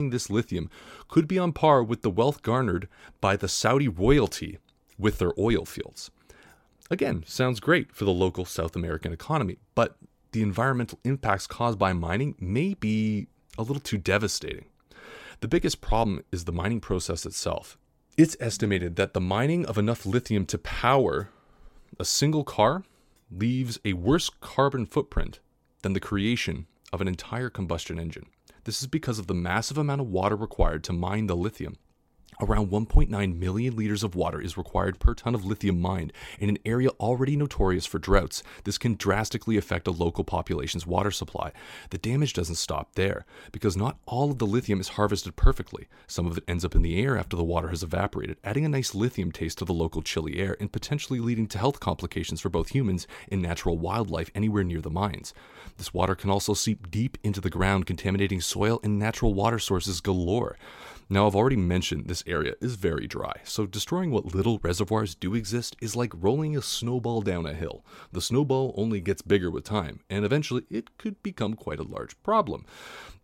this lithium could be on par with the wealth garnered by the Saudi royalty with their oil fields. Again, sounds great for the local South American economy, but the environmental impacts caused by mining may be a little too devastating. The biggest problem is the mining process itself. It's estimated that the mining of enough lithium to power a single car leaves a worse carbon footprint. Than the creation of an entire combustion engine. This is because of the massive amount of water required to mine the lithium. Around 1.9 million liters of water is required per ton of lithium mined in an area already notorious for droughts. This can drastically affect a local population's water supply. The damage doesn't stop there, because not all of the lithium is harvested perfectly. Some of it ends up in the air after the water has evaporated, adding a nice lithium taste to the local chilly air and potentially leading to health complications for both humans and natural wildlife anywhere near the mines. This water can also seep deep into the ground, contaminating soil and natural water sources galore. Now, I've already mentioned this area is very dry, so destroying what little reservoirs do exist is like rolling a snowball down a hill. The snowball only gets bigger with time, and eventually it could become quite a large problem.